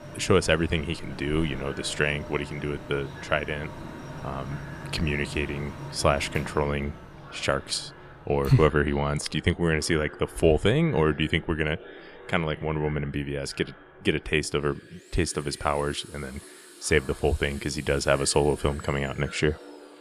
show us everything he can do? You know, the strength, what he can do with the trident, um, communicating slash controlling sharks or whoever he wants. Do you think we're going to see like the full thing, or do you think we're going to kind of like Wonder Woman and BVS get a, get a taste of her, taste of his powers, and then save the full thing because he does have a solo film coming out next